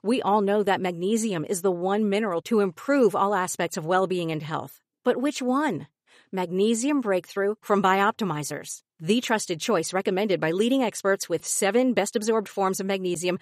we all know that magnesium is the one mineral to improve all aspects of well being and health. But which one? Magnesium Breakthrough from Bioptimizers, the trusted choice recommended by leading experts with seven best absorbed forms of magnesium